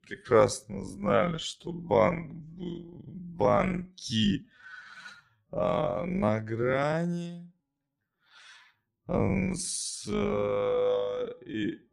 прекрасно знали, что банк, банки а, на грани с